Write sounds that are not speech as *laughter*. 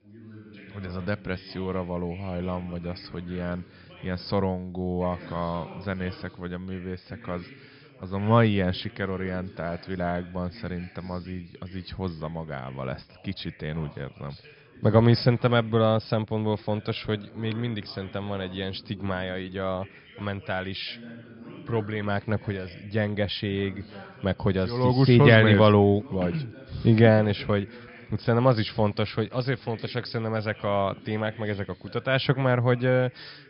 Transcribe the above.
hogy ez a depresszióra való hajlam, vagy az, hogy ilyen, ilyen szorongóak a zenészek, vagy a művészek, az, az a mai ilyen sikerorientált világban szerintem az így, az így, hozza magával ezt. Kicsit én úgy érzem. Meg ami szerintem ebből a szempontból fontos, hogy még mindig szerintem van egy ilyen stigmája így a, a mentális problémáknak, hogy az gyengeség, Igen. meg hogy az így szégyelni való. Is. Vagy. *kül* Igen, és hogy úgy, szerintem az is fontos, hogy azért fontosak szerintem ezek a témák, meg ezek a kutatások, mert hogy,